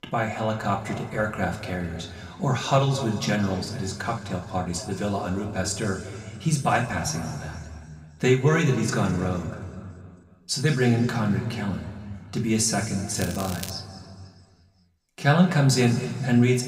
by helicopter to aircraft carriers or huddles with generals at his cocktail parties at the villa on Rue Pasteur, he's bypassing all that. They worry that he's gone rogue. So they bring in Conrad Kellen to be a second set of eyes. Kellen comes in and reads